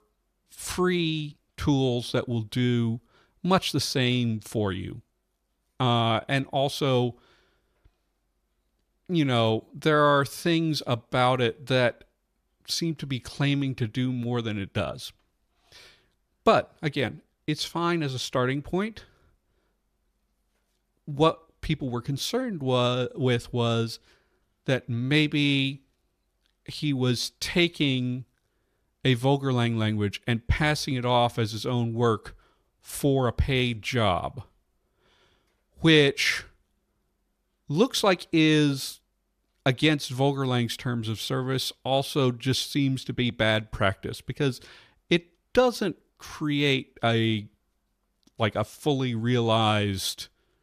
free tools that will do much the same for you. Uh, and also, you know, there are things about it that seem to be claiming to do more than it does. But again, it's fine as a starting point. What people were concerned wa- with was that maybe he was taking a vulgar language and passing it off as his own work for a paid job, which looks like is against volgerlang's terms of service also just seems to be bad practice because it doesn't create a like a fully realized